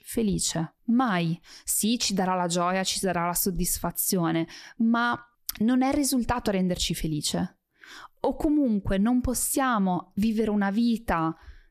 felice. Mai. Sì, ci darà la gioia, ci darà la soddisfazione, ma non è il risultato a renderci felice. O comunque non possiamo vivere una vita